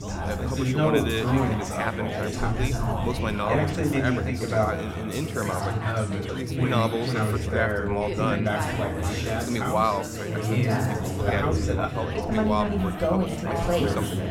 a publisher wanted it, it it just happened kind of quickly most of my novels take forever and so i in, in the interim i was like well these three novels the first draft of them all done it's gonna be a while because I, I sent them to some people to look at and see if they want to publish it. it's gonna be a while before it gets published i should do something